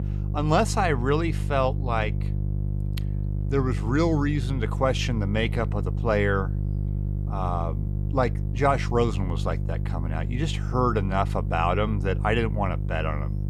unless I really felt like there was real reason to question the makeup of the player. Um, like Josh Rosen was like that coming out. You just heard enough about him that I didn't want to bet on him.